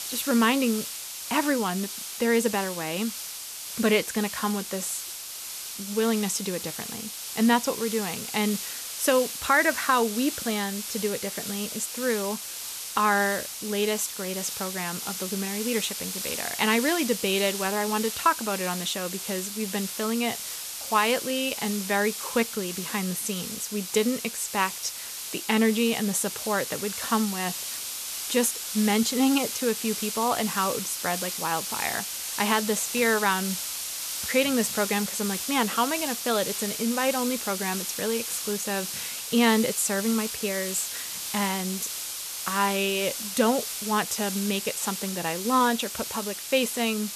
just reminding everyone that there is a better way, but it's gonna come with this willingness to do it differently. And that's what we're doing. And so part of how we plan to do it differently is through our latest, greatest program of the Luminary Leadership Incubator. And I really debated whether I wanted to talk about it on the show because we've been filling it. Quietly and very quickly behind the scenes. We didn't expect the energy and the support that would come with just mentioning it to a few people and how it would spread like wildfire. I had this fear around creating this program because I'm like, man, how am I going to fill it? It's an invite only program, it's really exclusive and it's serving my peers. And I don't want to make it something that I launch or put public facing.